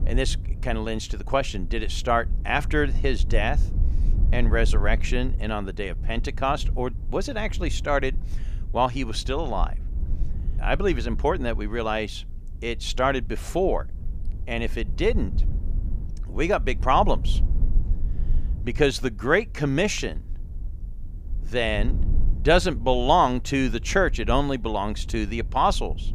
and this kind of lends to the question did it start after his death and resurrection and on the day of pentecost or was it actually started while he was still alive. i believe it's important that we realize it started before and if it didn't we got big problems because the great commission then doesn't belong to the church it only belongs to the apostles